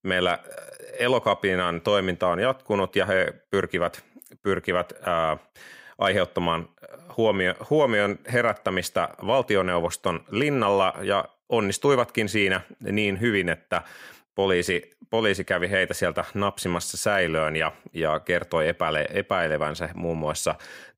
meillä Elokapinan toiminta on jatkunut ja he pyrkivät. pyrkivät ää, Aiheuttamaan huomio- huomion herättämistä valtioneuvoston linnalla ja onnistuivatkin siinä niin hyvin, että Poliisi, poliisi, kävi heitä sieltä napsimassa säilöön ja, ja kertoi epäile, epäilevänsä muun muassa